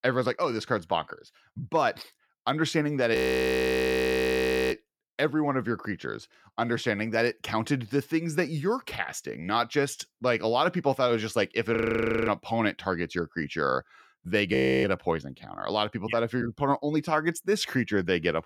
everyone's like, "Oh, this card's bonkers." But understanding that it, every one of your creatures, understanding that it counted the things that you're casting, not just like a lot of people thought it was just like if an opponent targets your creature they get a poison counter a lot of people yeah. thought if your opponent only targets this creature they get a